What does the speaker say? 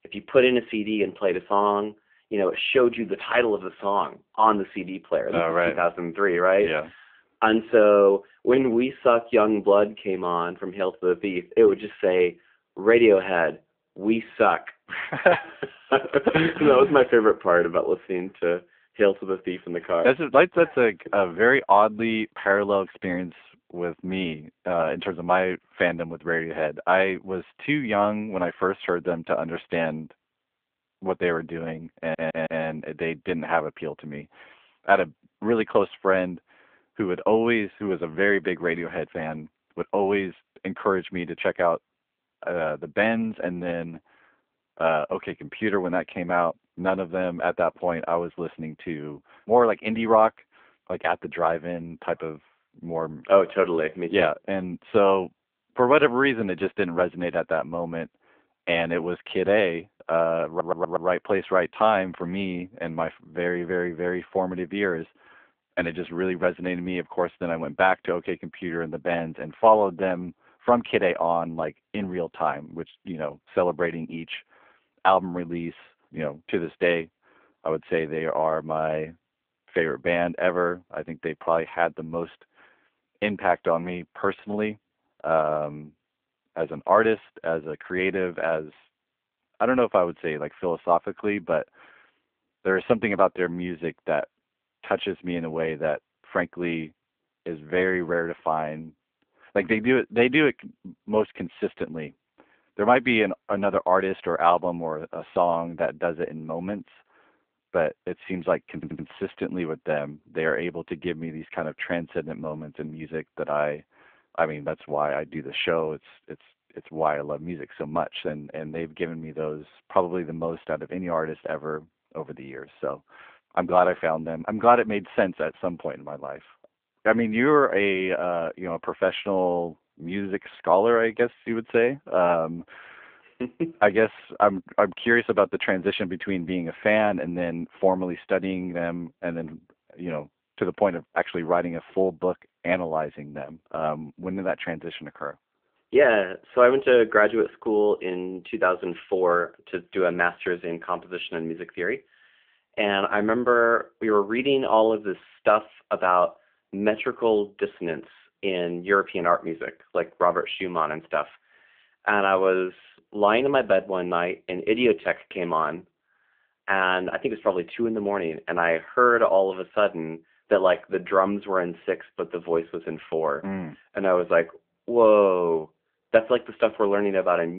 if you put in a CD and played a song, you know, it showed you the title of the song on the CD player. And this oh, right. is 2003, right? Yeah. And so when We Suck Young Blood came on from Hail to the Thief, it would just say, Radiohead, We Suck. that was my favorite part about listening to hail to the thief in the car that's a like that's a, a very oddly parallel experience with me uh, in terms of my fandom with radiohead i was too young when i first heard them to understand what they were doing and they didn't have appeal to me i had a really close friend who would always who was a very big radiohead fan would always encourage me to check out uh, the bends and then uh, okay computer when that came out none of them at that point i was listening to more like indie rock like at the drive-in type of more oh totally me too yeah and so for whatever reason it just didn't resonate at that moment and it was kid a uh, right place right time for me and my very very very formative years and it just really resonated with me of course then i went back to ok computer and the bands and followed them from kid a on like in real time which you know celebrating each album release you know to this day I would say they are my favorite band ever. I think they probably had the most impact on me personally um, as an artist, as a creative, as I don't know if I would say like philosophically, but there is something about their music that touches me in a way that frankly is very rare to find. Like they do it, they do it most consistently. There might be an, another artist or album or a song that does it in moments. But it seems like consistently with them, they are able to give me these kind of transcendent moments in music that I, I mean, that's why I do the show. It's it's it's why I love music so much. And and they've given me those probably the most out of any artist ever over the years. So I'm glad I found them. I'm glad it made sense at some point in my life. I mean, you're a uh, you know a professional music scholar, I guess you would say. Um, i guess I'm, I'm curious about the transition between being a fan and then formally studying them and then you know to the point of actually writing a full book analyzing them um, when did that transition occur yeah so i went to graduate school in 2004 to do a master's in composition and music theory and i remember we were reading all of this stuff about metrical dissonance in european art music like robert schumann and stuff and I was lying in my bed one night and Idiotech came on. And I think it was probably two in the morning. And I heard all of a sudden that like the drums were in six, but the voice was in four. Mm. And I was like, whoa, that's like the stuff we're learning about in